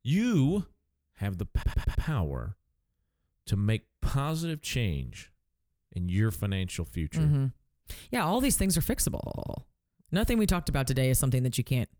You have the power to make positive change in your financial future. Mm-hmm. Yeah, all these things are fixable. Nothing we talked about today is something that you can't